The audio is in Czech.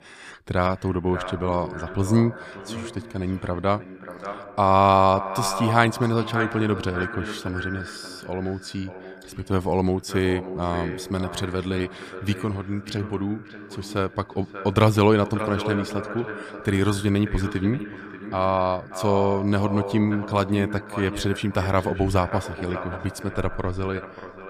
která tou dobou ještě byla za Plzní, což už teďka není pravda. A to stíhání jsme nezačali úplně dobře, jelikož samozřejmě s Olomoucí, respektive v Olomouci jsme nepředvedli výkon hodný třech bodů, což se pak odrazilo i na tom konečném výsledku, který rozhodně není pozitivní. A co nehodnotím kladně, tak je především ta hra v obou zápasech, jelikož byť jsme teda porazili